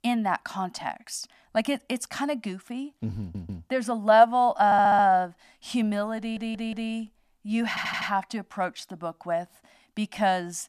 in that context like it, it's kind of goofy. Mm-hmm. There's a level of humility you have to approach the book with, because